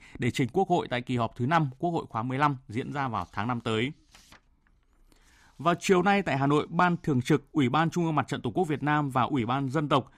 để trình Quốc hội tại kỳ họp thứ 5 Quốc hội khóa 15 diễn ra vào tháng 5 tới. Và chiều nay tại Hà Nội, Ban Thường trực Ủy ban Trung ương Mặt trận Tổ quốc Việt Nam và Ủy ban Dân tộc